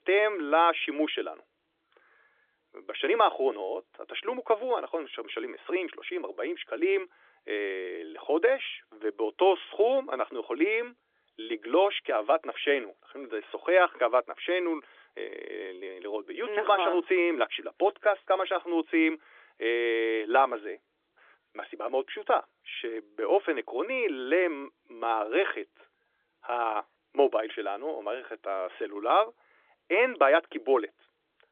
לשימוש שלנו. בשנים האחרונות התשלום הוא קבוע, אנחנו משלמים 20, 30, 40 שקלים אה, לחודש, ובאותו סכום אנחנו יכולים לגלוש כאוות נפשנו. אנחנו יכולים לשוחח, כאוות נפשנו, אה, לראות ביוטיוב נכון. מה שאנחנו רוצים, להקשיב לפודקאסט כמה שאנחנו רוצים. אה, למה זה? מהסיבה המאוד פשוטה, שבאופן עקרוני למערכת ה... מובייל שלנו, או מערכת הסלולר, אין בעיית קיבולת.